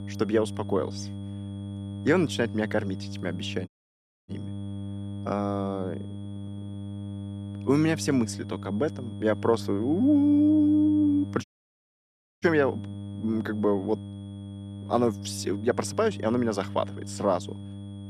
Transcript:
чтобы я успокоился. И он начинает меня кормить этими обещаниями. У меня все мысли только об этом. Я просто... Причем я как бы вот... Все... Я просыпаюсь, и оно меня захватывает сразу.